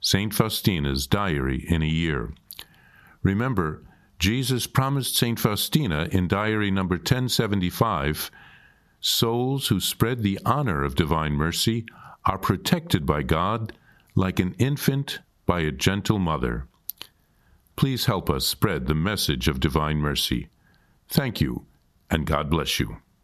st faustina's diary in a year remember jesus promised st faustina in diary number 1075 Souls who spread the honor of Divine Mercy are protected by God like an infant by a gentle mother. Please help us spread the message of Divine Mercy. Thank you, and God bless you.